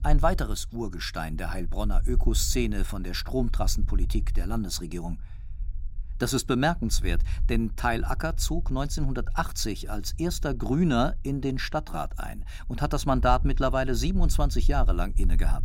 ein weiteres Urgestein der Heilbronner Ökoszene von der Stromtrassenpolitik der Landesregierung. Das ist bemerkenswert, denn Teilacker zog 1980 als erster Grüner in den Stadtrat ein und hat das Mandat mittlerweile 27 Jahre lang inne